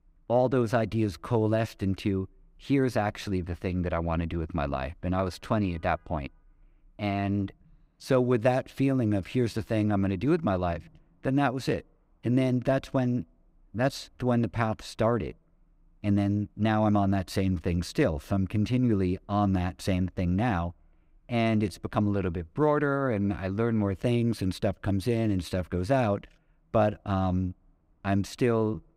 all those ideas coalesced into here's actually the thing that I want to do with my life. And I was 20 at that point. And so with that feeling of here's the thing I'm going to do with my life, then that was it. And then that's when that's when the path started. And then now I'm on that same thing still. So I'm continually on that same thing now. And it's become a little bit broader and I learn more things and stuff comes in and stuff goes out. But um, I'm still